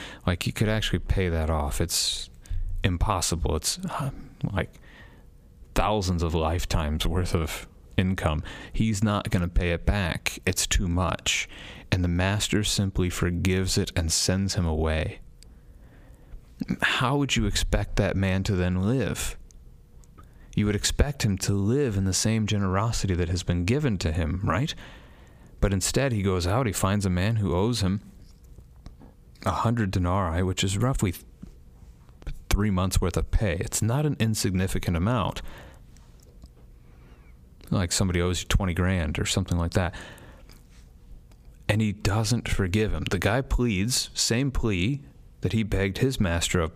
Like he could actually pay that off. It's impossible. It's like thousands of lifetimes worth of. Income. He's not going to pay it back. It's too much. And the master simply forgives it and sends him away. How would you expect that man to then live? You would expect him to live in the same generosity that has been given to him, right? But instead, he goes out, he finds a man who owes him a hundred denarii, which is roughly three months' worth of pay. It's not an insignificant amount. Like somebody owes you 20 grand or something like that. And he doesn't forgive him. The guy pleads, same plea that he begged his master of